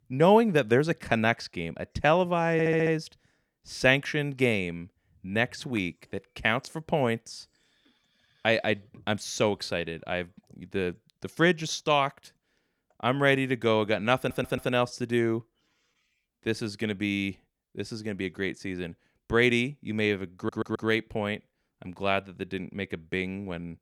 Knowing that there's a Canucks game, a televised sanctioned game next week that counts for points, I, I I'm so excited. i the the fridge is stocked. I'm ready to go. I got nothing else to do. This is gonna be this is gonna be a great season. Brady, you may have a great point. I'm glad that they didn't make a bing when